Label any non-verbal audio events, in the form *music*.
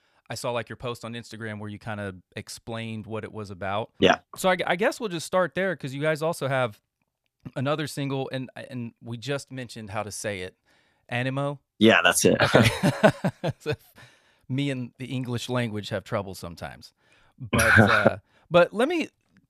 I saw like your post on Instagram where you kind of explained what it was about. Yeah. So I, I guess we'll just start there because you guys also have another single, and and we just mentioned how to say it, animo. Yeah, that's it. Okay. *laughs* so, me and the english language have trouble sometimes but, uh, but let me